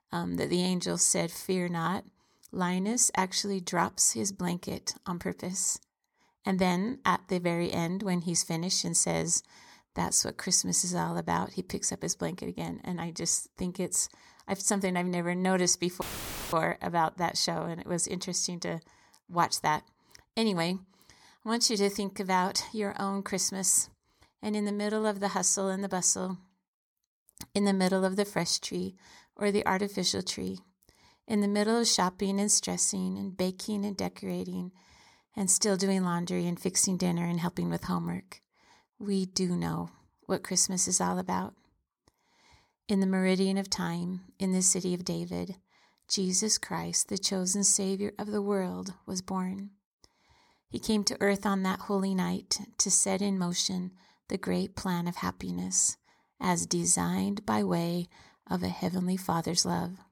um, that the angel said, Fear not, Linus actually drops his blanket on purpose. And then at the very end, when he's finished and says, That's what Christmas is all about, he picks up his blanket again. And I just think it's something I've never noticed before about that show. And it was interesting to watch that. Anyway, I want you to think about your own Christmas. And in the middle of the hustle and the bustle, in the middle of the fresh tree or the artificial tree, in the middle of shopping and stressing and baking and decorating, and still doing laundry and fixing dinner and helping with homework, we do know what Christmas is all about. In the meridian of time, in the city of David, Jesus Christ, the chosen Savior of the world, was born. He came to earth on that holy night to set in motion the great plan of happiness, as designed by way of a Heavenly Father's love,